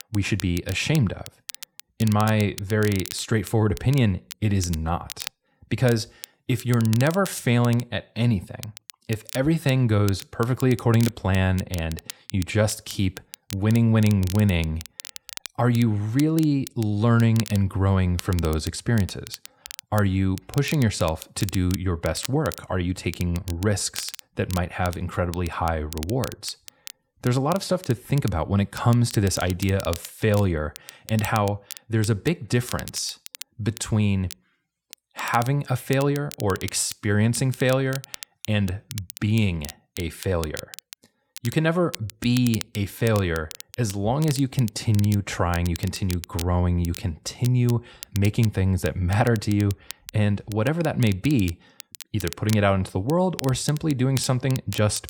we should be ashamed of? In my very straightforward opinion, it is not. Because if you're never failing at anything, if everything goes perfectly according to plan and you just keep winning, winning, winning, are you really learning and growing from those experiences? Are you pushing yourself to do your best work? Are you taking risks? That might have incredibly high rewards. There's a lot of stuff to think about when it comes to this idea of failure and how there's a big difference between having a failure or experiencing failure and being a failure. You can never be a failure as long as you continue trying, you continue growing, you continue making things that matter to you. And whatever that may be, Either putting it out into the world or simply doing something just